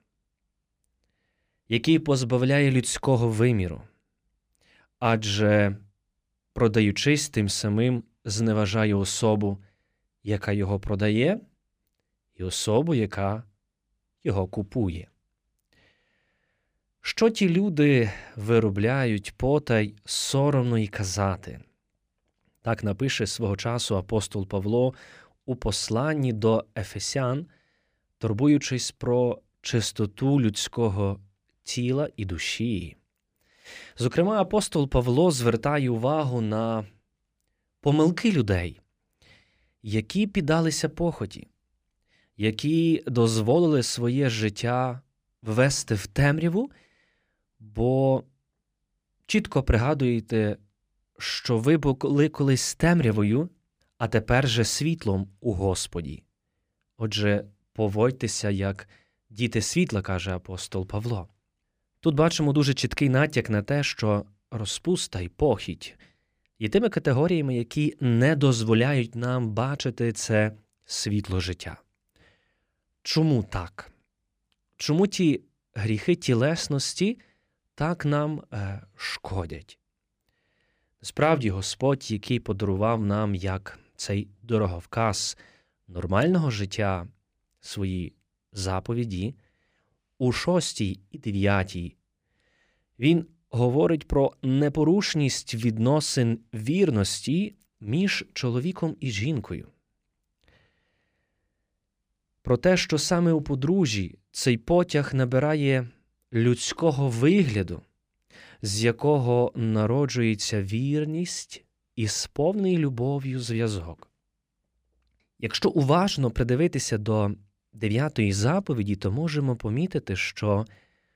який позбавляє людського виміру, адже, продаючись тим самим, зневажає особу, яка його продає, і особу, яка його купує. Що ті люди виробляють потай соромно і казати? Так напише свого часу апостол Павло у посланні до Ефесян, турбуючись про чистоту людського тіла і душі. Зокрема, апостол Павло звертає увагу на помилки людей, які піддалися поході, які дозволили своє життя ввести в темряву, бо чітко пригадуєте. Що ви були колись темрявою, а тепер же світлом у Господі? Отже, поводьтеся, як діти світла, каже апостол Павло. Тут бачимо дуже чіткий натяк на те, що розпуста і похідь є тими категоріями, які не дозволяють нам бачити це світло життя. Чому так? Чому ті гріхи тілесності так нам е, шкодять? Справді Господь, який подарував нам як цей дороговказ нормального життя свої заповіді у шостій і дев'ятій, Він говорить про непорушність відносин вірності між чоловіком і жінкою. Про те, що саме у подружжі цей потяг набирає людського вигляду. З якого народжується вірність і сповний любов'ю зв'язок. Якщо уважно придивитися до дев'ятої заповіді, то можемо помітити, що